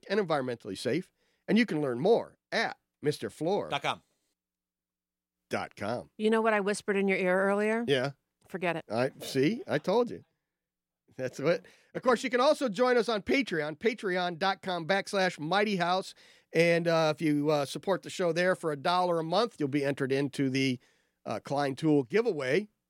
and environmentally safe and you can learn more at mrfloor.com you know what i whispered in your ear earlier yeah forget it i right. see i told you that's what of course you can also join us on patreon patreon.com backslash mighty house and uh, if you uh, support the show there for a dollar a month you'll be entered into the uh, klein tool giveaway